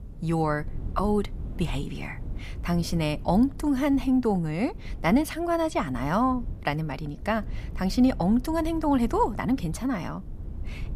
your old behavior. 당신의 엉뚱한 행동을 나는 상관하지 않아요 라는 말이니까 당신이 엉뚱한 행동을 해도 나는 괜찮아요